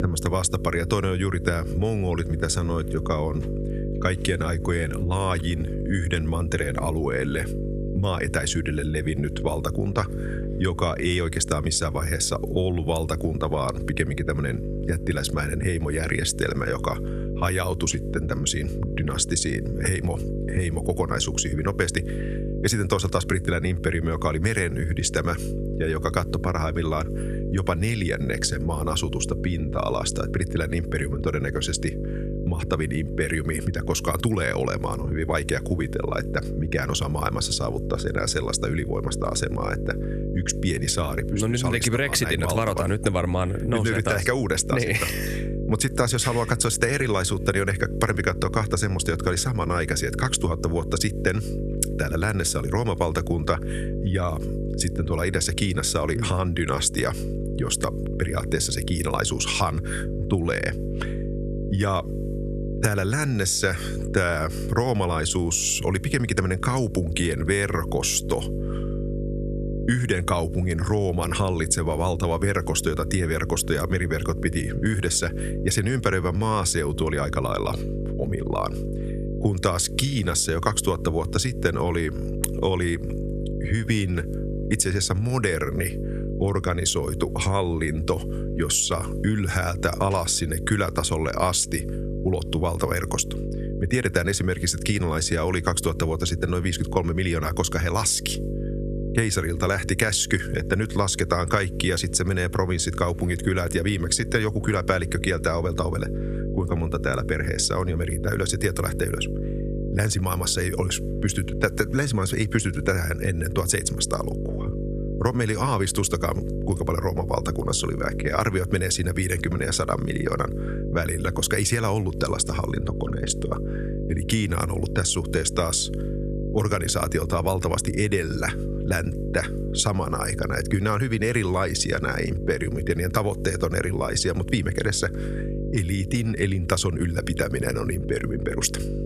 vastaparia. Toinen on juuri tämä mongolit, mitä sanoit, joka on kaikkien aikojen laajin yhden mantereen alueelle maa-etäisyydelle levinnyt valtakunta, joka ei oikeastaan missään vaiheessa ollut valtakunta, vaan pikemminkin tämmöinen jättiläismäinen heimojärjestelmä, joka hajautui sitten tämmöisiin dynastisiin heimokokonaisuuksiin heimo hyvin nopeasti. Ja sitten toisaalta taas brittiläinen imperiumi, joka oli meren yhdistämä ja joka katsoi parhaimmillaan jopa neljänneksen maan asutusta pinta-alasta. brittiläinen on todennäköisesti mahtavin imperiumi, mitä koskaan tulee olemaan. On hyvin vaikea kuvitella, että mikään osa maailmassa saavuttaa enää sellaista ylivoimasta asemaa, että yksi pieni saari pystyy No nyt Brexitin, että varataan Nyt ne varmaan nyt ne taas. ehkä uudestaan niin. Mutta sitten taas, jos haluaa katsoa sitä erilaisuutta, niin on ehkä parempi katsoa kahta semmoista, jotka oli samanaikaisia. Että 2000 vuotta sitten täällä lännessä oli Rooman valtakunta ja sitten tuolla idässä Kiinassa oli Han dynastia, josta periaatteessa se kiinalaisuus Han tulee. Ja täällä lännessä tämä roomalaisuus oli pikemminkin tämmöinen kaupunkien verkosto, Yhden kaupungin Rooman hallitseva valtava verkosto, jota tieverkosto ja meriverkot piti yhdessä, ja sen ympäröivä maaseutu oli aika lailla omillaan. Kun taas Kiinassa jo 2000 vuotta sitten oli, oli hyvin itse asiassa moderni, organisoitu hallinto, jossa ylhäältä alas sinne kylätasolle asti ulottu valtava verkosto. Me tiedetään esimerkiksi, että kiinalaisia oli 2000 vuotta sitten noin 53 miljoonaa, koska he laski keisarilta lähti käsky, että nyt lasketaan kaikki ja sitten se menee provinssit, kaupungit, kylät ja viimeksi sitten joku kyläpäällikkö kieltää ovelta ovelle, kuinka monta täällä perheessä on ja merkitään ylös ja tieto lähtee ylös. Länsimaailmassa ei olisi pystytty, tä, ei pystytty tähän ennen 1700-lukua. Meillä ei aavistustakaan, kuinka paljon Rooman valtakunnassa oli väkeä. Arviot menee siinä 50 ja 100 miljoonan välillä, koska ei siellä ollut tällaista hallintokoneistoa. Eli Kiina on ollut tässä suhteessa taas organisaatioltaan valtavasti edellä länttä samana aikana. Että kyllä nämä on hyvin erilaisia nämä imperiumit ja niiden tavoitteet on erilaisia, mutta viime kädessä eliitin elintason ylläpitäminen on imperiumin perusta.